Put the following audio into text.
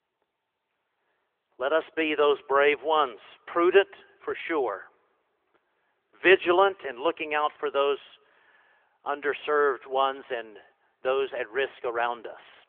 Let us be those brave ones, prudent for sure, vigilant and looking out for those underserved ones and those at risk around us.